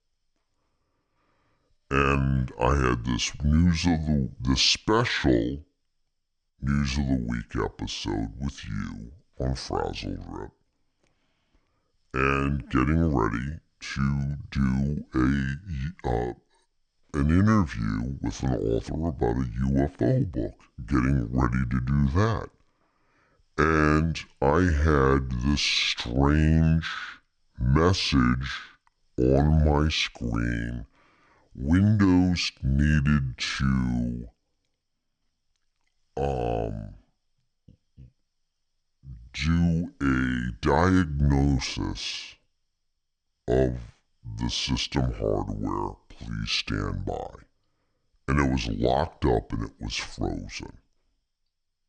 And I had this news of the this special news of the week episode with you on Frazzle Rip and getting ready to do a uh, an interview with an author about a UFO book, getting ready to do that. And I had this strange message on my screen windows needed to um, do a diagnosis of the system hardware please stand by and it was locked up and it was frozen